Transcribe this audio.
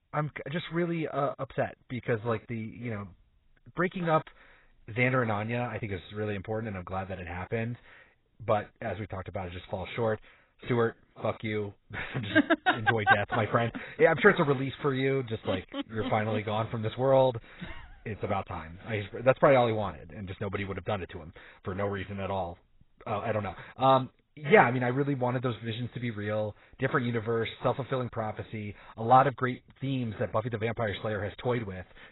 i'm just really uh, upset because like the you know breaking up xander and anya i think is really important and i'm glad that it happened but as we talked about it just falls short stuart fuck you just enjoy death my friend yeah, i'm sure it's a release for you just like you're finally gone from this world it's about time that's probably all he wanted and just nobody would have done it to him for no reason at all uh, i don't know um yeah i mean i really wanted those visions to be real different universe self fulfilling prophecy a lot of great themes that buffy the vampire slayer has toyed with